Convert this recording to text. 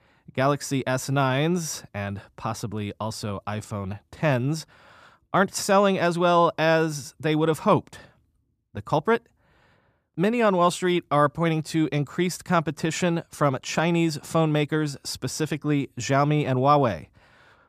galaxy s9s and possibly also iphone 10s aren't selling as well as they would have hoped the culprit Many on Wall Street are pointing to increased competition from Chinese phone makers, specifically Xiaomi and Huawei.